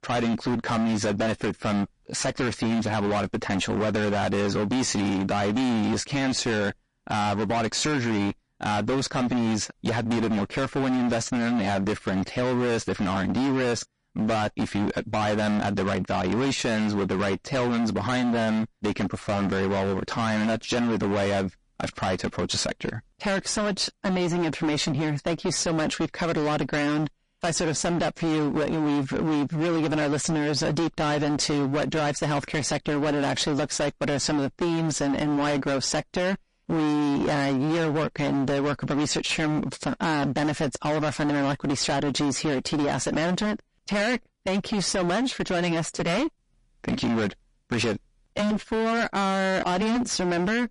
try to include companies that benefit from sector themes that have a lot of potential whether that is obesity diabetes cancer uh, robotic surgery uh, those companies you have to be a bit more careful when you invest in them they have different tail risks, different r&d risk but if you buy them at the right valuations, with the right tailwinds behind them, they can perform very well over time. And that's generally the way i've I've tried to approach the sector. Tarek, so much amazing information here. Thank you so much. We've covered a lot of ground. If I sort of summed up for you, we've we've really given our listeners a deep dive into what drives the healthcare sector, what it actually looks like, what are some of the themes and and why a growth sector. We uh, your work and the work of our research firm uh, benefits all of our fundamental equity strategies here at TD Asset Management. Tarek, thank you so much for joining us today. Thank you, Ingrid. Appreciate it. And for our audience, remember,